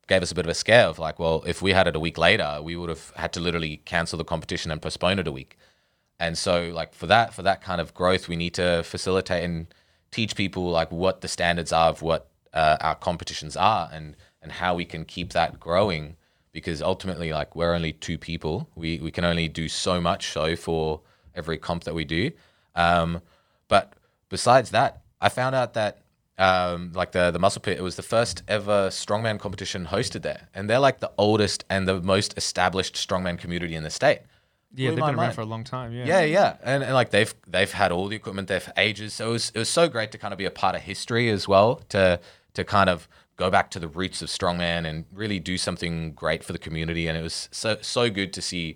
gave us a bit of a scare of like well if we had it a week later we would have had to literally cancel the competition and postpone it a week and so like for that for that kind of growth we need to facilitate and teach people like what the standards are of what uh, our competitions are and and how we can keep that growing because ultimately like, we're only two people we, we can only do so much so for every comp that we do um, but besides that i found out that um, like the the muscle pit it was the first ever strongman competition hosted there and they're like the oldest and the most established strongman community in the state yeah Blue they've been around mind. for a long time yeah yeah yeah and, and like they've they've had all the equipment there for ages so it was, it was so great to kind of be a part of history as well to to kind of Go back to the roots of strongman and really do something great for the community. And it was so so good to see